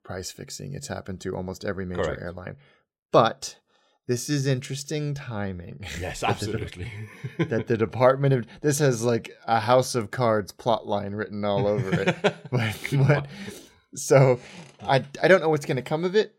price fixing. It's happened to almost every major Correct. airline. But this is interesting timing. yes, that absolutely. The de- that the Department of. This has like a House of Cards plot line written all over it. but, but, so. I, I don't know what's going to come of it.